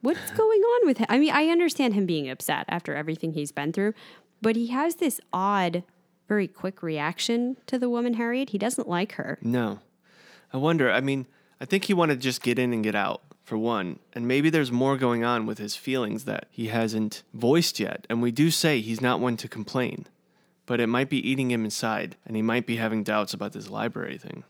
What's going on with him? I mean, I understand him being upset after everything he's been through. But he has this odd, very quick reaction to the woman, Harriet. He doesn't like her. No. I wonder, I mean, I think he wanted to just get in and get out for one. And maybe there's more going on with his feelings that he hasn't voiced yet. And we do say he's not one to complain, but it might be eating him inside. And he might be having doubts about this library thing.